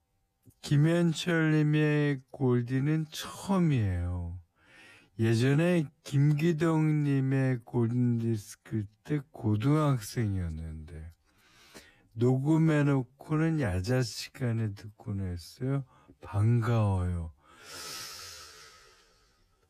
김현철 님의 골디는 처음이에요. 예전에 김기덕 님의 골디디스크 때 고등학생이었는데 녹음해놓고는 야자 시간에 듣곤 했어요. 반가워요.